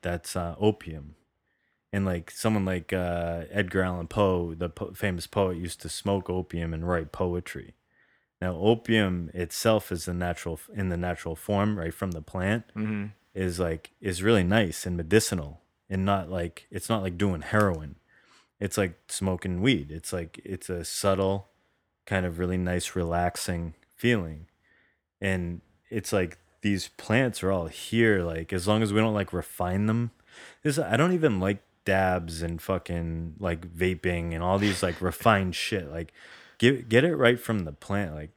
that's uh, opium. And like someone like uh, Edgar Allan Poe, the po- famous poet, used to smoke opium and write poetry. Now, opium itself is the natural in the natural form, right from the plant mm-hmm. is like is really nice and medicinal and not like it's not like doing heroin, it's like smoking weed, it's like it's a subtle. Kind of really nice, relaxing feeling. And it's like these plants are all here. Like, as long as we don't like refine them, this I don't even like dabs and fucking like vaping and all these like refined shit. Like, get, get it right from the plant. Like,